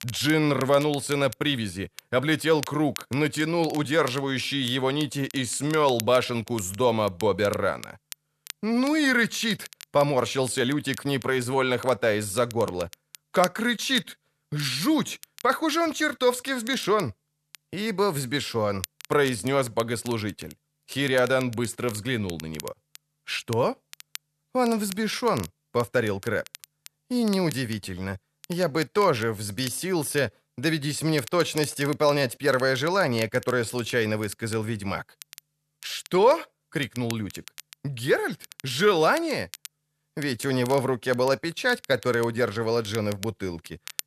Джин рванулся на привязи, облетел круг, натянул удерживающие его нити и смел башенку с дома Боберрана. «Ну и рычит!» — поморщился Лютик, непроизвольно хватаясь за горло. «Как рычит! Жуть! Похоже, он чертовски взбешен!» «Ибо взбешен!» — произнес богослужитель. Хириадан быстро взглянул на него. «Что?» «Он взбешен!» — повторил Крэп. «И неудивительно. Я бы тоже взбесился, доведись мне в точности выполнять первое желание, которое случайно высказал ведьмак». «Что?» — крикнул Лютик. Геральт? Желание? Ведь у него в руке была печать, которая удерживала Джина в бутылке.